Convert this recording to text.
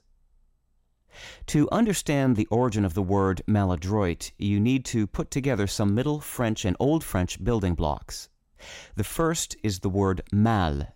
To understand the origin of the word maladroit, you need to put together some Middle French and Old French building blocks. The first is the word mal,